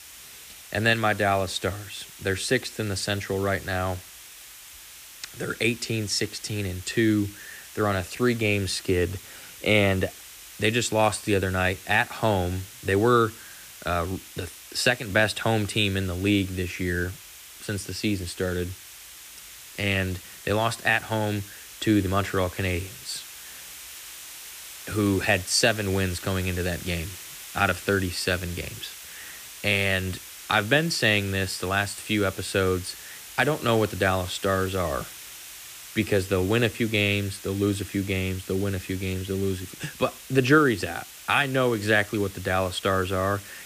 and then my Dallas Stars. They're sixth in the Central right now. They're 18, 16, and two. They're on a three game skid. And they just lost the other night at home. They were uh, the second best home team in the league this year since the season started. And they lost at home to the Montreal Canadiens, who had seven wins going into that game out of 37 games. And I've been saying this the last few episodes I don't know what the Dallas Stars are. Because they'll win a few games, they'll lose a few games, they'll win a few games, they'll lose a few But the jury's out. I know exactly what the Dallas Stars are,